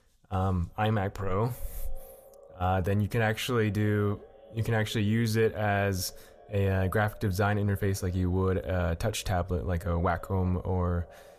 iMac Pro. Uh, then you can actually do you can actually use it as a graphic design interface like you would a touch tablet like a Wacom or,